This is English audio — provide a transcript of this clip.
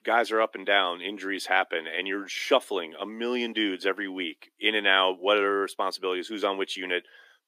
guys are up and down, injuries happen, and you're shuffling a million dudes every week in and out. What are the responsibilities? Who's on which unit?